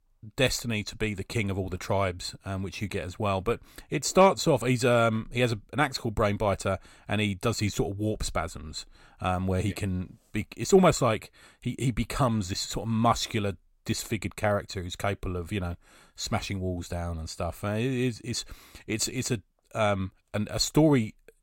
Destiny to be the king of all the tribes, um, which you get as well. But it starts off. He's um he has a, an act called Brain Biter, and he does these sort of warp spasms, um where he yeah. can be. It's almost like he, he becomes this sort of muscular disfigured character who's capable of you know smashing walls down and stuff. And it, it's it's it's it's a um an, a story